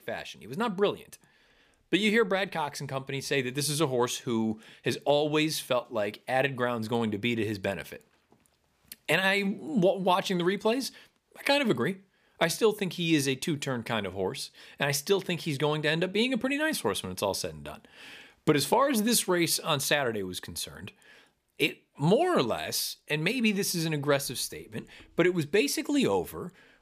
fashion. He was not brilliant, but you hear Brad Cox and company say that this is a horse who has always felt like added grounds going to be to his benefit. And I, watching the replays, I kind of agree. I still think he is a two turn kind of horse, and I still think he's going to end up being a pretty nice horse when it's all said and done. But as far as this race on Saturday was concerned, it more or less, and maybe this is an aggressive statement, but it was basically over